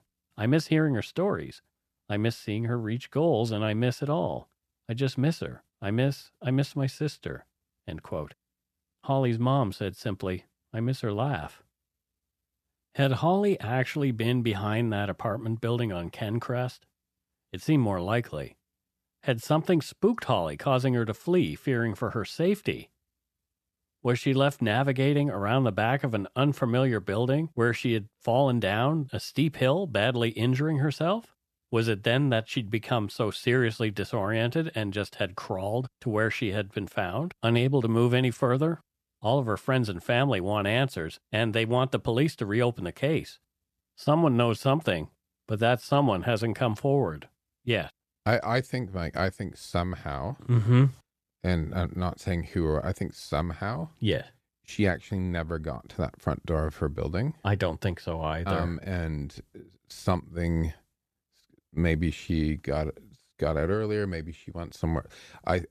I miss hearing her stories. I miss seeing her reach goals and I miss it all. I just miss her. I miss, I miss my sister. End quote. Holly's mom said simply, I miss her laugh. Had Holly actually been behind that apartment building on Kencrest? It seemed more likely. Had something spooked Holly, causing her to flee, fearing for her safety? Was she left navigating around the back of an unfamiliar building where she had fallen down a steep hill, badly injuring herself? Was it then that she'd become so seriously disoriented and just had crawled to where she had been found, unable to move any further? All of her friends and family want answers, and they want the police to reopen the case. Someone knows something, but that someone hasn't come forward yet. I, I think, Mike, I think somehow. Mm hmm and I'm not saying who or I think somehow yeah she actually never got to that front door of her building I don't think so either um and something maybe she got got out earlier maybe she went somewhere i